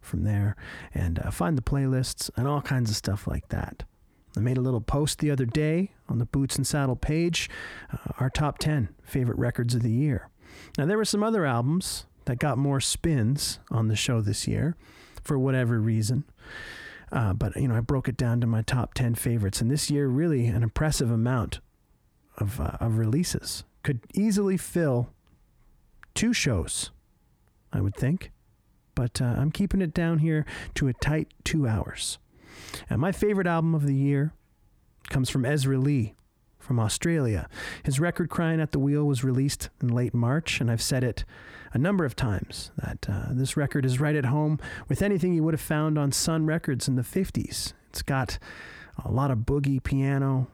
from there and uh, find the playlists and all kinds of stuff like that. I made a little post the other day on the Boots and Saddle page, uh, our top 10 favorite records of the year. Now, there were some other albums that got more spins on the show this year for whatever reason. Uh, but, you know, I broke it down to my top 10 favorites. And this year, really, an impressive amount of, uh, of releases could easily fill two shows, I would think. But uh, I'm keeping it down here to a tight two hours. And my favorite album of the year comes from Ezra Lee from Australia. His record Crying at the Wheel was released in late March, and I've said it a number of times that uh, this record is right at home with anything you would have found on Sun Records in the 50s. It's got a lot of boogie piano,